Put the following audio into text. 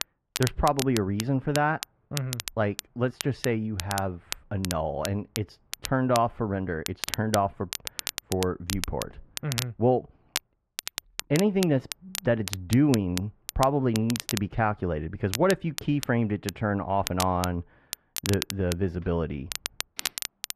there's probably a reason for that. Mm-hmm. Like, let's just say you have a null and it's turned off for render, it's turned off for. For viewport mm-hmm. well anything that's that it's doing probably needs to be calculated because what if you keyframed it to turn off and on the the visibility